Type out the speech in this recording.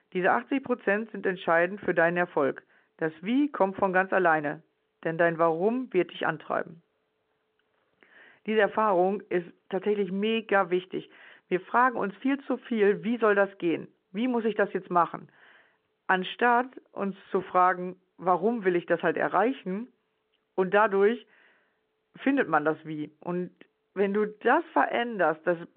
Diese 80% sind entscheidend für deinen Erfolg. Das Wie kommt von ganz alleine. Denn dein Warum wird dich antreiben. Diese Erfahrung ist tatsächlich mega wichtig. Wir fragen uns viel zu viel, wie soll das gehen? Wie muss ich das jetzt machen? Anstatt uns zu fragen, warum will ich das halt erreichen? Und dadurch findet man das Wie. Und wenn du das veränderst, das